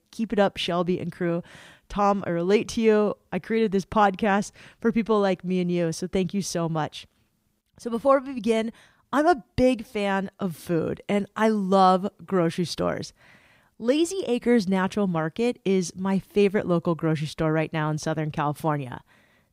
Keep it up, Shelby and Crew. Tom, I relate to you. I created this podcast for people like me and you. So thank you so much. So, before we begin, I'm a big fan of food and I love grocery stores. Lazy Acres Natural Market is my favorite local grocery store right now in Southern California.